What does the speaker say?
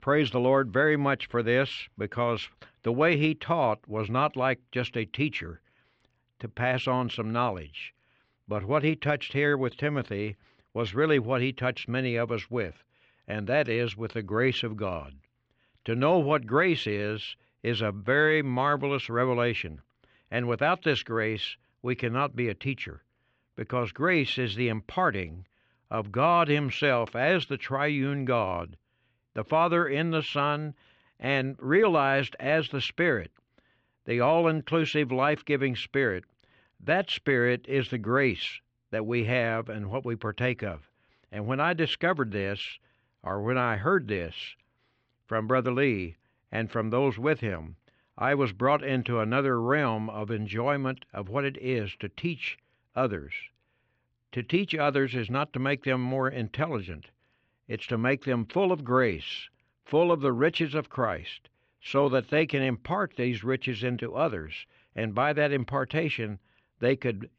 the Lord very much for this because the way he taught was not like just a teacher to pass on some knowledge. But what he touched here with Timothy was really what he touched many of us with, and that is with the grace of God. To know what grace is, is a very marvelous revelation. And without this grace, we cannot be a teacher. Because grace is the imparting of God Himself as the triune God, the Father in the Son, and realized as the Spirit, the all inclusive life giving Spirit. That Spirit is the grace that we have and what we partake of. And when I discovered this, or when I heard this from Brother Lee and from those with him, I was brought into another realm of enjoyment of what it is to teach. Others. To teach others is not to make them more intelligent. It's to make them full of grace, full of the riches of Christ, so that they can impart these riches into others, and by that impartation, they could